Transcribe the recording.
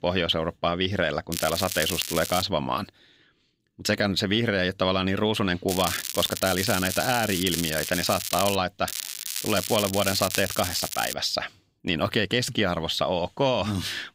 Pohjois-Eurooppaa vihreällä, kun täällä sateisuus tulee kasvamaan. Mutta sekä se vihreä ei tavallaan niin ruusunen kuva, koska tämä lisää näitä ääriilmiöitä, niin saattaa olla, että Tulee puolen vuoden sateet kahdessa päivässä. Niin okei, keskiarvossa ok,